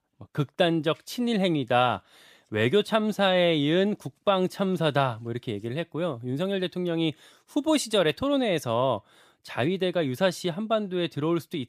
극단적 친일 행위다. 외교 참사에 이은 국방 참사다 뭐 이렇게 얘기를 했고요. 윤석열 대통령이 후보 시절에 토론회에서 자위대가 유사시 한반도에 들어올 수도